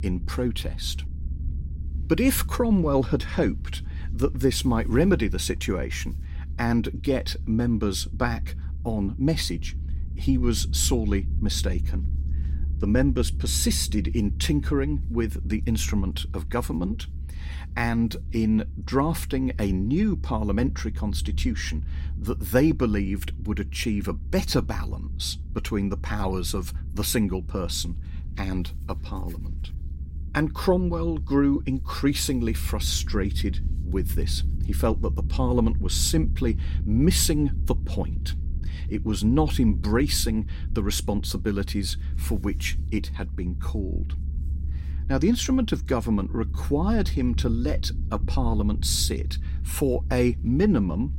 In protest. But if Cromwell had hoped that this might remedy the situation and get members back on message, he was sorely mistaken. The members persisted in tinkering with the instrument of government and in drafting a new parliamentary constitution that they believed would achieve a better balance between the powers of the single person and a parliament. And Cromwell grew increasingly frustrated with this. He felt that the Parliament was simply missing the point. It was not embracing the responsibilities for which it had been called. Now, the instrument of government required him to let a Parliament sit for a minimum